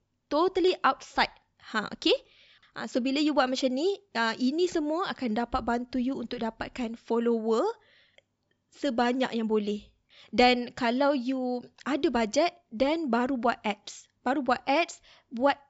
Totally outside. Ha, okay. So bila you buat macam ni. Ini semua akan dapat bantu you untuk dapatkan follower. Sebanyak yang boleh. Dan kalau you ada bajet. Then baru buat apps baru buat ads buat